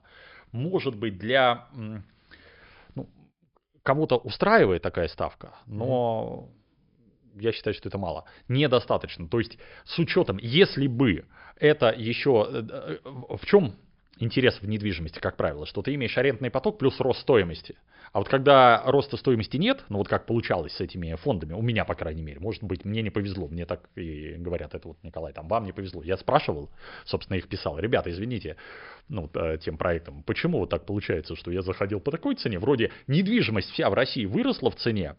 Может быть, для ну, кого-то устраивает такая ставка, но я считаю, что это мало. Недостаточно. То есть с учетом, если бы это еще... В чем? Интерес в недвижимости, как правило, что ты имеешь арендный поток плюс рост стоимости. А вот когда роста стоимости нет, ну вот как получалось с этими фондами у меня, по крайней мере, может быть, мне не повезло. Мне так и говорят, это вот Николай, там вам не повезло. Я спрашивал, собственно, их писал: Ребята, извините, ну, тем проектом, почему вот так получается, что я заходил по такой цене? Вроде недвижимость вся в России выросла в цене,